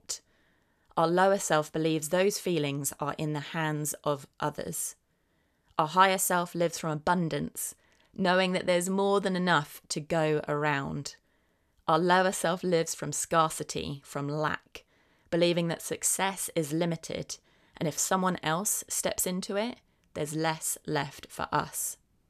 Our lower self believes those feelings are in the hands of others. Our higher self lives from abundance, knowing that there's more than enough to go around. Our lower self lives from scarcity, from lack, believing that success is limited and if someone else steps into it, there's less left for us.